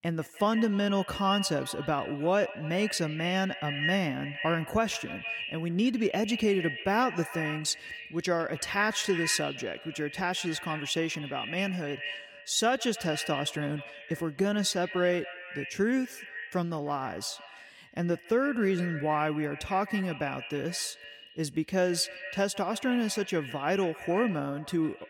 And the fundamental concepts about what makes a man a man are in question. And we need to be educated about the things which are attached to this subject, which are attached to this conversation about manhood, such as testosterone, if we're gonna separate the truth. From the lies. And the third reason why we are talking about this is because testosterone is such a vital hormone to